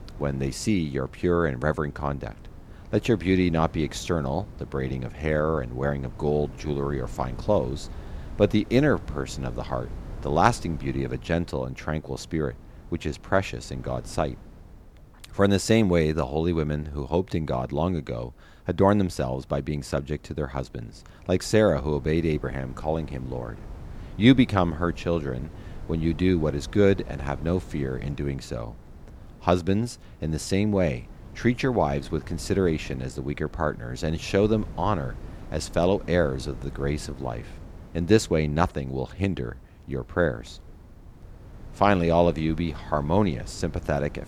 when they see your pure and reverent conduct. Let your beauty not be external, the braiding of hair and wearing of gold, jewelry, or fine clothes, but the inner person of the heart, the lasting beauty of a gentle and tranquil spirit, which is precious in God's sight. For in the same way the holy women who hoped in God long ago adorned themselves by being subject to their husbands, like Sarah who obeyed Abraham, calling him Lord. You become her children when you do what is good and have no fear in doing so. Husbands, in the same way, treat your wives with consideration as the weaker partners and show them honor as fellow heirs of the grace of life. In this way nothing will hinder your prayers. Finally, all of you, be harmonious, sympathetic,